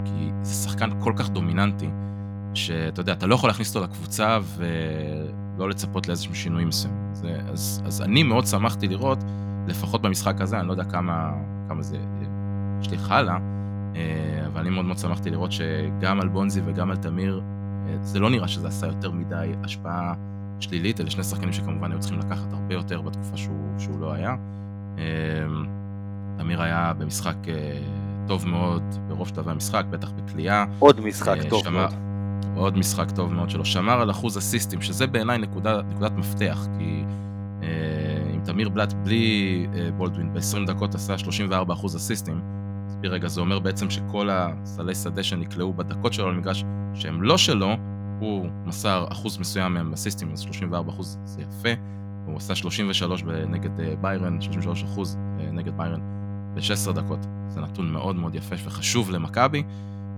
כי זה שחקן כל כך דומיננטי, שאתה יודע, אתה לא יכול להכניס אותו לקבוצה ולא לצפות לאיזשהם שינויים מסוימים. אז, אז, אז אני מאוד שמחתי לראות לפחות במשחק הזה, אני לא יודע כמה, כמה זה יש לי אבל אני מאוד מאוד שמחתי לראות שגם על בונזי וגם על תמיר, זה לא נראה שזה עשה יותר מדי השפעה שלילית, אלה שני שחקנים שכמובן היו צריכים לקחת הרבה יותר בתקופה שהוא, שהוא לא היה. תמיר היה במשחק טוב מאוד ברוב שטבעי המשחק, בטח בקליעה, עוד משחק שמה, טוב מאוד. עוד משחק טוב מאוד שלו, שמר על אחוז אסיסטים, שזה בעיניי נקודת, נקודת מפתח, כי... אם תמיר בלאט בלי בולדווין ב-20 דקות עשה 34% אסיסטים, אז ברגע זה אומר בעצם שכל הסלי שדה שנקלעו בדקות שלו למגרש שהם לא שלו, הוא מסר אחוז מסוים מהם אסיסטם, אז 34% זה יפה, הוא עשה 33% נגד ביירן, 33% נגד ביירן ב-16 דקות, זה נתון מאוד מאוד יפה וחשוב למכבי,